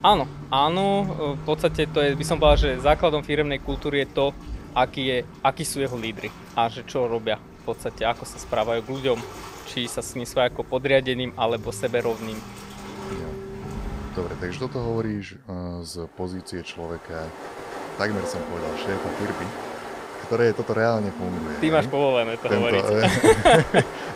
Áno, áno, v podstate to je, by som povedal, že základom firemnej kultúry je to, aký, je, aký sú jeho lídry a že čo robia v podstate, ako sa správajú k ľuďom či sa s ním ako podriadeným, alebo seberovným. Jo. Dobre, takže toto hovoríš z pozície človeka, takmer som povedal šéfa firmy, ktoré toto reálne funguje. Ty máš ne? povolené to hovoriť.